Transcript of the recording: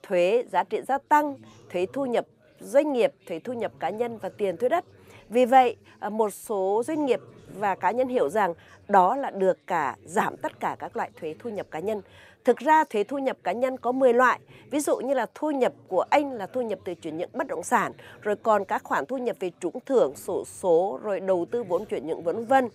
thuế giá trị gia tăng Thuế thu nhập doanh nghiệp Thuế thu nhập cá nhân và tiền thuế đất Vì vậy một số doanh nghiệp và cá nhân hiểu rằng đó là được cả giảm tất cả các loại thuế thu nhập cá nhân. Thực ra thuế thu nhập cá nhân có 10 loại, ví dụ như là thu nhập của anh là thu nhập từ chuyển nhượng bất động sản, rồi còn các khoản thu nhập về trúng thưởng sổ số, số, rồi đầu tư vốn chuyển nhượng vân vân.